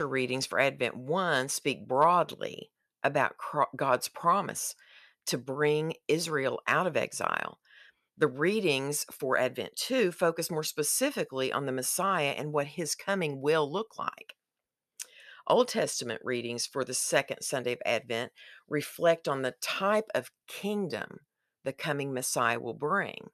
readings for Advent 1 speak broadly about God's promise to bring Israel out of exile, the readings for Advent 2 focus more specifically on the Messiah and what his coming will look like. Old Testament readings for the second Sunday of Advent reflect on the type of kingdom the coming Messiah will bring.